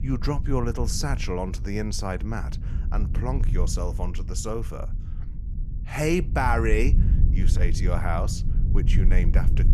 you drop your little satchel onto the inside mat and plonk yourself onto the sofa. Hey, Barry, you say to your house, which you named after